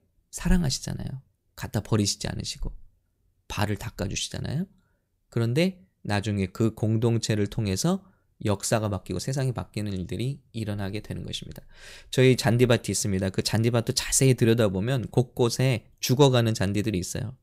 사랑하시잖아요. 갖다 버리시지 않으시고 발을 닦아주시잖아요. 그런데 나중에 그 공동체를 통해서 역사가 바뀌고 세상이 바뀌는 일들이 일어나게 되는 것입니다. 저희 잔디밭이 있습니다. 그 잔디밭도 자세히 들여다보면 곳곳에 죽어가는 잔디들이 있어요.